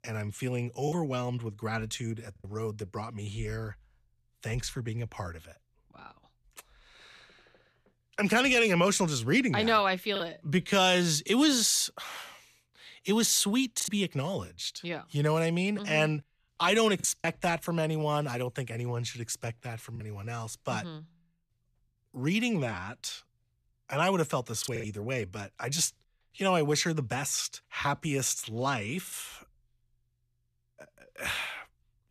and I'm feeling overwhelmed with gratitude at the road that brought me here. Thanks for being a part of it. Wow. I'm kinda of getting emotional just reading that. I know, I feel it. Because it was it was sweet to be acknowledged. Yeah. You know what I mean? Mm-hmm. And I don't expect that from anyone. I don't think anyone should expect that from anyone else. But mm-hmm. reading that, and I would have felt this way either way, but I just, you know, I wish her the best, happiest life.